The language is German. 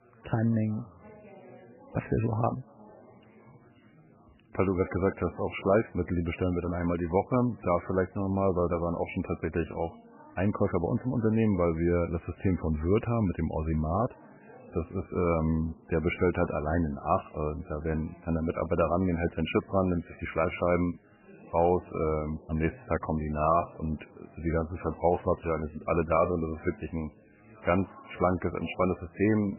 kleine Mengen, was wir so haben. Weil du gerade gesagt hast, auch Schleifmittel, die bestellen wir dann einmal die Woche. Da vielleicht nochmal, weil da waren auch schon tatsächlich auch Einkäufer bei uns im Unternehmen, weil wir das System von Wirt haben mit dem Osimat. Das ist, ähm, der bestellt halt alleine nach. Also da werden, kann der Mitarbeiter rangehen, hält sein Chip ran, nimmt sich die Schleifscheiben raus, ähm, am nächsten Tag kommen die nach und so die ganzen Verbrauchsmaterialien, die sind alle da drin. Das ist wirklich ein ganz schlankes, entspanntes System.